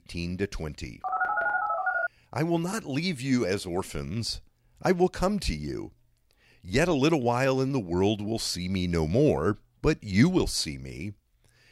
to 20. I will not leave you as orphans. I will come to you. Yet a little while in the world will see me no more. But you will see me.